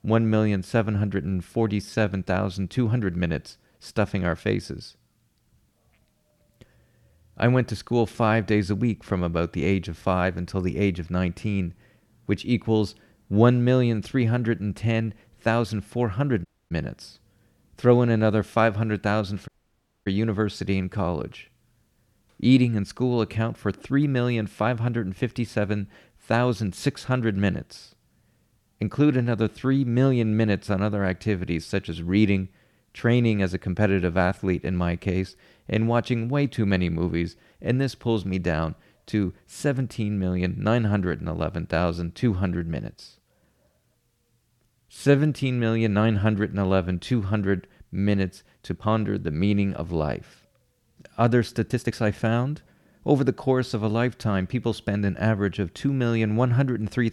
one million seven hundred and forty seven thousand two hundred minutes stuffing our faces. i went to school five days a week from about the age of five until the age of nineteen which equals. 1,310,400 minutes. Throw in another 500,000 for university and college. Eating and school account for 3,557,600 minutes. Include another 3 million minutes on other activities such as reading, training as a competitive athlete in my case, and watching way too many movies, and this pulls me down to 17,911,200 minutes. 17,911,200 minutes to ponder the meaning of life. Other statistics I found? Over the course of a lifetime, people spend an average of 2,103,792